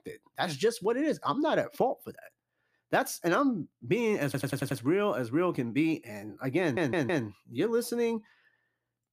that's just what it is I'm not at fault for that that's and I'm being as real as real can be and again you're listening